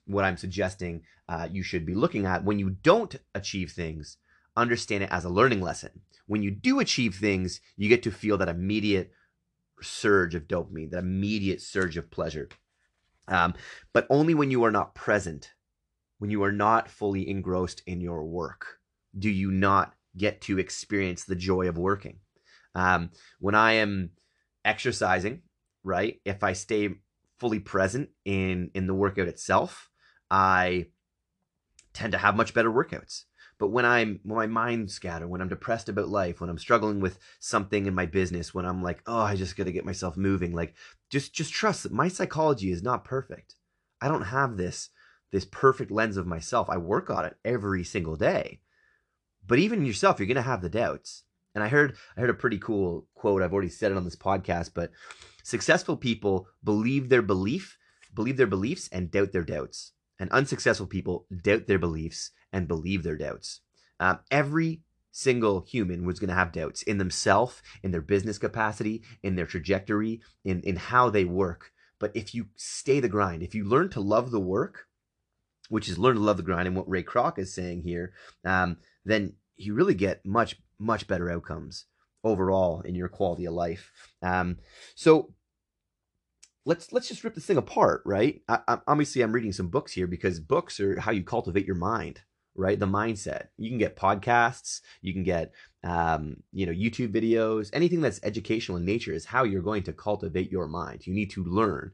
what I'm suggesting uh, you should be looking at when you don't achieve things. Understand it as a learning lesson. When you do achieve things, you get to feel that immediate surge of dopamine, that immediate surge of pleasure. Um, but only when you are not present, when you are not fully engrossed in your work, do you not get to experience the joy of working. Um, when I am exercising, right? If I stay fully present in in the workout itself, I tend to have much better workouts. But when i when my mind scatters, when I'm depressed about life, when I'm struggling with something in my business, when I'm like, oh, I just gotta get myself moving, like, just just trust that my psychology is not perfect. I don't have this this perfect lens of myself. I work on it every single day. But even yourself, you're gonna have the doubts. And I heard I heard a pretty cool quote. I've already said it on this podcast, but successful people believe their belief, believe their beliefs, and doubt their doubts. And unsuccessful people doubt their beliefs and believe their doubts. Um, every single human was going to have doubts in themselves, in their business capacity, in their trajectory, in, in how they work. But if you stay the grind, if you learn to love the work, which is learn to love the grind and what Ray Kroc is saying here, um, then you really get much, much better outcomes overall in your quality of life. Um, so. Let's, let's just rip this thing apart, right? I, I, obviously, I'm reading some books here because books are how you cultivate your mind, right? The mindset. You can get podcasts, you can get um, you know, YouTube videos, anything that's educational in nature is how you're going to cultivate your mind. You need to learn